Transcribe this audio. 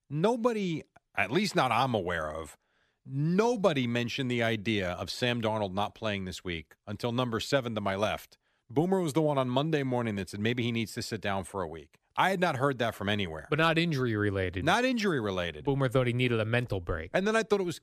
nobody, at least not I'm aware of, nobody mentioned the idea of Sam Darnold not playing this week until number seven to my left. Boomer was the one on Monday morning that said maybe he needs to sit down for a week. I had not heard that from anywhere. But not injury related. Not injury related. Boomer thought he needed a mental break. And then I thought it was